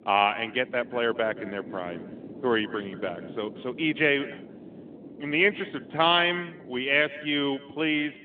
uh, and get that player back in their prime. Who are you bringing back? So, so EJ. In the interest of time, we ask you please